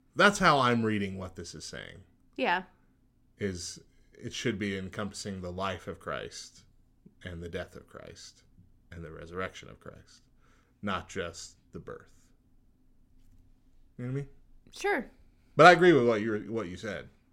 that's how I'm reading what this is saying. Yeah. Is it should be encompassing the life of Christ and the death of Christ and the resurrection of Christ, not just the birth. You know what I mean? Sure. But I agree with what you what you said.